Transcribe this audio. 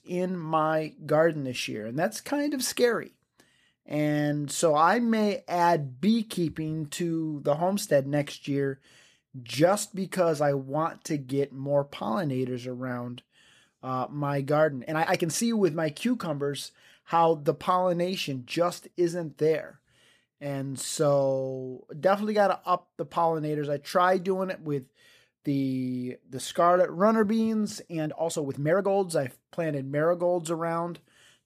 in my garden this year, and that's kind of scary. And so, I may add beekeeping to the homestead next year just because I want to get more pollinators around uh, my garden. And I, I can see with my cucumbers how the pollination just isn't there. And so, definitely got to up the pollinators. I tried doing it with. The, the scarlet runner beans and also with marigolds. I've planted marigolds around